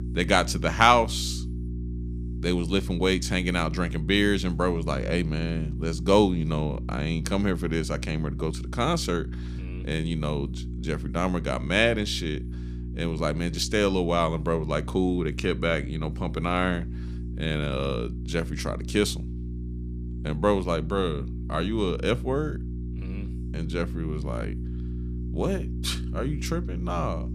they got to the house. They was lifting weights, hanging out, drinking beers and bro was like, "Hey man, let's go, you know. I ain't come here for this. I came here to go to the concert." Mm-hmm. And you know, J- Jeffrey Dahmer got mad and shit and it was like, "Man, just stay a little while." And bro was like, "Cool." They kept back, you know, pumping iron and uh Jeffrey tried to kiss him. And bro was like, "Bro, are you a f word? Mm. And Jeffrey was like, "What? Are you tripping? Nah."